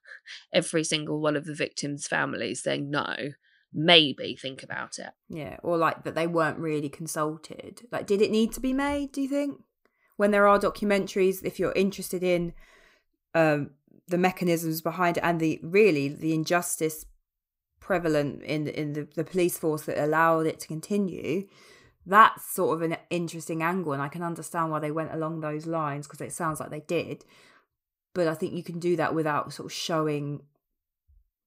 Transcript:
every single one of the victims' families, saying no, maybe think about it. Yeah, or like that they weren't really consulted. Like, did it need to be made? Do you think? When there are documentaries, if you're interested in. Um, the mechanisms behind it and the really the injustice prevalent in in the, the police force that allowed it to continue. That's sort of an interesting angle, and I can understand why they went along those lines because it sounds like they did. But I think you can do that without sort of showing